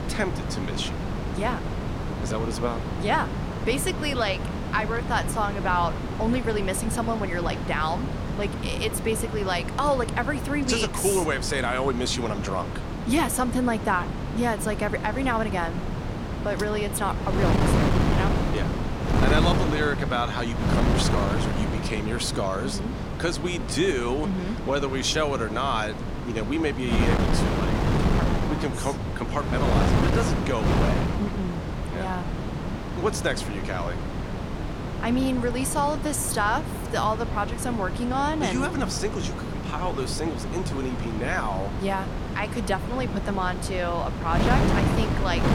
tempted to miss you. Yeah. Is that what it's about? Yeah, basically, like I wrote that song about only really missing someone when you're like down. Like it's basically like oh like every three this weeks. This is a cooler way of saying it, I always miss you when I'm drunk. Yeah, something like that. Yeah. yeah, it's like every every now and again, but really it's not a real missing, you know. Yeah, and I love the lyric about how you become your scars or you became your scars because mm-hmm. we do, mm-hmm. whether we show it or not. You know, we may be able to like compartmentalize. We can comp- compartmentalize it, but it doesn't go away. Yeah. yeah. What's next for you, Callie? I mean release all of this stuff, all the projects I'm working on. But you have enough singles you could compile those singles into an EP now. yeah. I could definitely put them onto a project. I think like